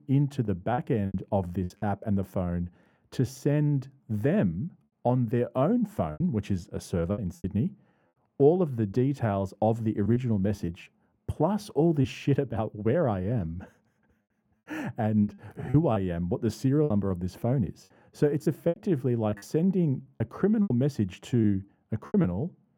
into the back end of this app and the phone to send them on their own phone, which is a server in Sydney, all of the details of the original message, plus all this shit about where I am and who I am, what the serial number of this phone is. So it's effectively like sending a criminal message to a criminal